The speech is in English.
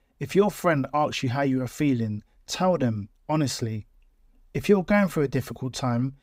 If your friend asks you how you are feeling, tell them honestly. If you're going through a difficult time,